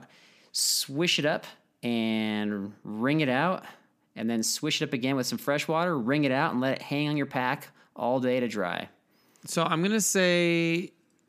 swish it up and wring it out, and then swish it up again with some fresh water, wring it out, and let it hang on your pack all day to dry so i'm going to say